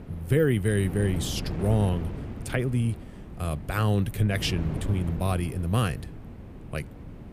very, very, very strong, tightly uh, bound connection between the body and the mind. Like,